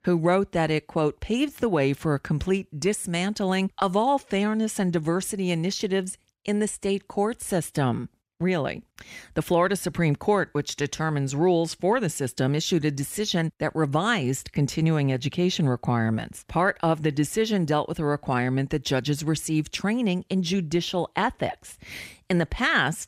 who wrote that it quote, "paves the way for a complete dismantling of all fairness and diversity initiatives in the state court system." really the florida supreme court which determines rules for the system issued a decision that revised continuing education requirements part of the decision dealt with a requirement that judges receive training in judicial ethics in the